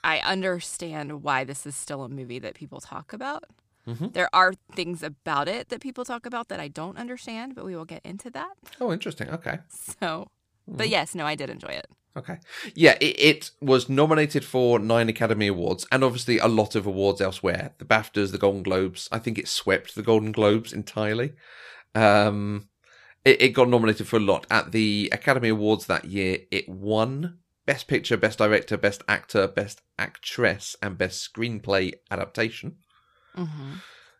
I understand why this is still a movie that people talk about. Mm-hmm. There are things about it that people talk about that I don't understand, but we will get into that. Oh, interesting. okay. So, mm-hmm. but yes, no, I did enjoy it. Okay. Yeah, it, it was nominated for nine Academy Awards, and obviously a lot of awards elsewhere. The BAFTAs, the Golden Globes, I think it swept the Golden Globes entirely. Um, it, it got nominated for a lot. At the Academy Awards that year, it won Best Picture, Best Director, Best Actor, Best Actress, and Best Screenplay Adaptation.